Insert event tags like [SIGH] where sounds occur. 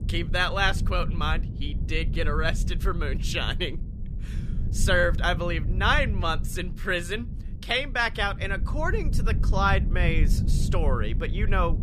Keep that last quote in mind. He did get arrested for moonshining. [LAUGHS] Served, I believe, nine months in prison. Came back out, and according to the Clyde May's story, but you know